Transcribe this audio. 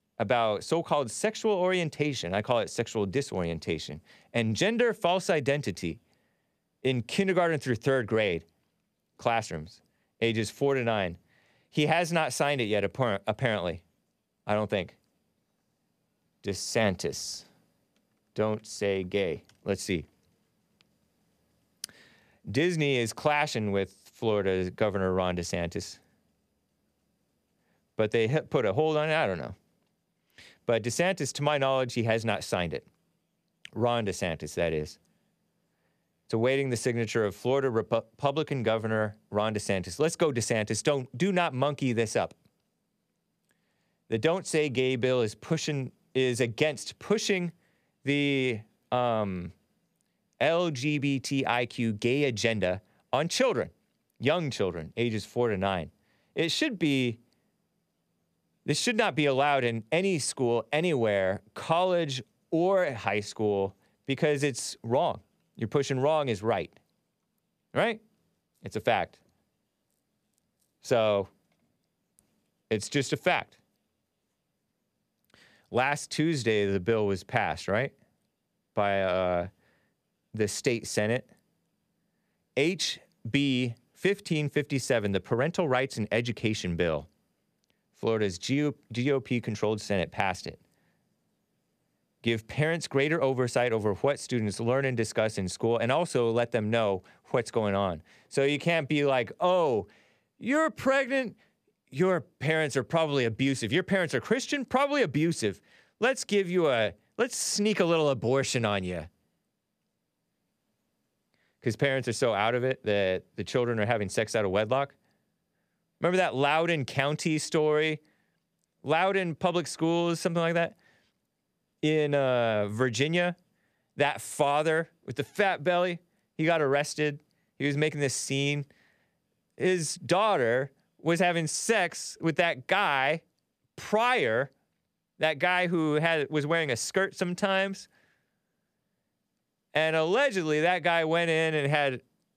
about so called sexual orientation, I call it sexual disorientation, and gender false identity in kindergarten through third grade classrooms ages 4 to 9 he has not signed it yet apparently i don't think desantis don't say gay let's see disney is clashing with florida's governor ron desantis but they put a hold on it i don't know but desantis to my knowledge he has not signed it ron desantis that is Awaiting the signature of Florida Repu- Republican Governor Ron DeSantis. Let's go, DeSantis. Don't do not monkey this up. The don't say gay bill is, pushing, is against pushing the um, LGBTIQ gay agenda on children, young children ages four to nine. It should be. This should not be allowed in any school anywhere, college or high school, because it's wrong. You're pushing wrong is right, right? It's a fact. So it's just a fact. Last Tuesday, the bill was passed, right? By uh, the state Senate. HB 1557, the Parental Rights and Education Bill. Florida's GO- GOP controlled Senate passed it give parents greater oversight over what students learn and discuss in school and also let them know what's going on. So you can't be like, "Oh, you're pregnant, your parents are probably abusive. Your parents are Christian, probably abusive. Let's give you a let's sneak a little abortion on you." Cuz parents are so out of it that the children are having sex out of wedlock. Remember that Loudon County story? Loudon Public Schools, something like that. In uh, Virginia, that father with the fat belly, he got arrested. He was making this scene. His daughter was having sex with that guy prior, that guy who had, was wearing a skirt sometimes. And allegedly, that guy went in and had,